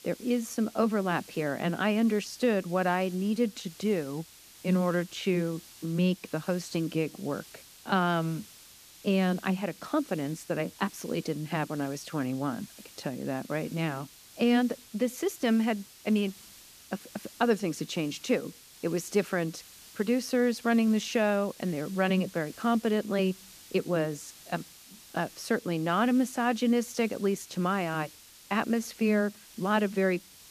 there is some overlap here, and I understood what I needed to do in order to make the hosting gig work. Um, and I had a confidence that I absolutely didn't have when I was twenty-one. I can tell you that right now. And the system had—I mean, a- a- other things had changed too. It was different producers running the show, and they're running it very competently. It was. Um, uh, certainly not a misogynistic at least to my eye atmosphere a lot of very